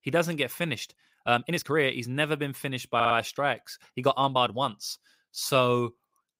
he doesn't get finished. Um, in his career, he's never been finished by strikes. He got armbarred once, so